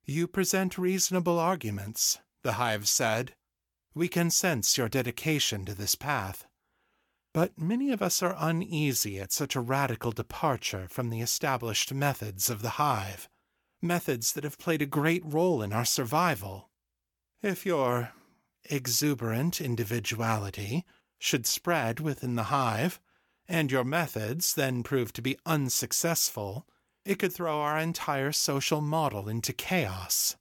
You present reasonable arguments, the hive said. We can sense your dedication to this path. But many of us are uneasy at such a radical departure from the established methods of the hive, methods that have played a great role in our survival. If your exuberant individuality should spread within the hive, and your methods then prove to be unsuccessful, it could throw our entire social model into chaos.